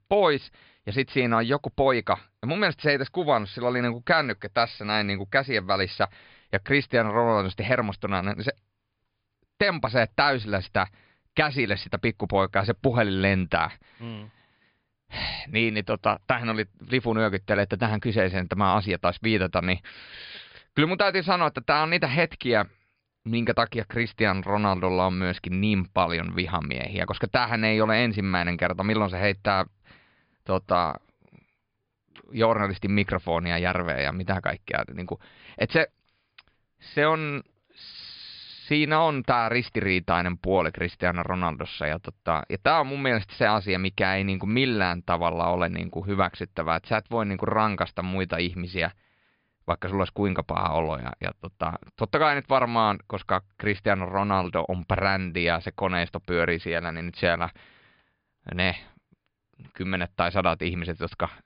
pois. Ja sit siinä on joku poika. Ja mun mielestä se ei edes kuvannut, sillä oli niinku kännykkä tässä näin niinku käsien välissä. Ja Christian Ronaldo hermostuneena, niin se tempasee täysillä sitä käsille sitä pikkupoikaa ja se puhelin lentää. Mm niin, niin tota, tähän oli Rifun nyökyttele, että tähän kyseiseen tämä asia taisi viitata, niin kyllä mun täytyy sanoa, että tämä on niitä hetkiä, minkä takia Christian Ronaldolla on myöskin niin paljon vihamiehiä, koska tähän ei ole ensimmäinen kerta, milloin se heittää tota, journalistin mikrofonia järveen ja mitä kaikkea. Niin että se, se on siinä on tämä ristiriitainen puoli Cristiano Ronaldossa. Ja, tota, ja tämä on mun mielestä se asia, mikä ei niinku millään tavalla ole niinku hyväksyttävää. Että sä et voi niinku rankasta muita ihmisiä, vaikka sulla olisi kuinka paha olo. Ja, ja tota, totta kai nyt varmaan, koska Cristiano Ronaldo on brändi ja se koneisto pyörii siellä, niin nyt siellä ne kymmenet tai sadat ihmiset, jotka